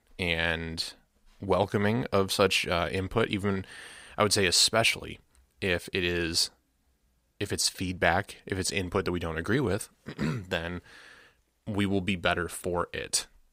and welcoming of such uh, input even i would say especially if it is if it's feedback if it's input that we don't agree with then we will be better for it